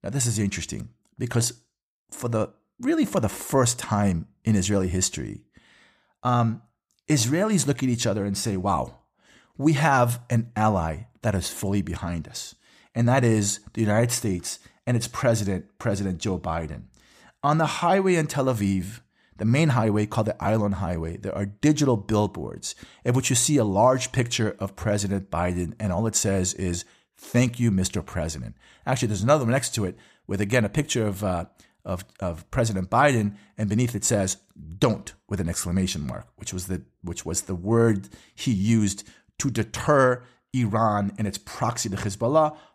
now this is interesting because for the really for the first time in israeli history um Israelis look at each other and say, Wow, we have an ally that is fully behind us. And that is the United States and its president, President Joe Biden. On the highway in Tel Aviv, the main highway called the Island Highway, there are digital billboards in which you see a large picture of President Biden. And all it says is, Thank you, Mr. President. Actually, there's another one next to it with, again, a picture of, uh, of, of president biden and beneath it says don't with an exclamation mark which was the, which was the word he used to deter iran and its proxy the hezbollah